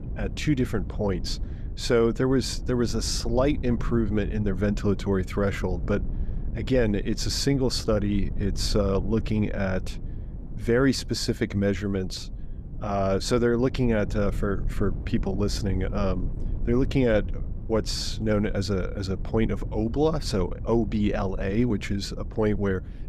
at two different points. So there was there was a slight improvement in their ventilatory threshold, but again, it's a single study. It's uh, looking at very specific measurements. Uh, so they're looking at uh, for for people listening, um, they're looking at what's known as a, as a point of OBLA, so OBLA, which is a point where